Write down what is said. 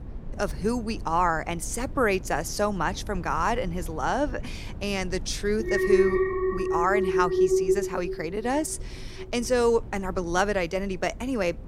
of who we are and separates us so much from God and His love and the truth of who we are and how He sees us, how He created us. And so, and our beloved identity. But anyway,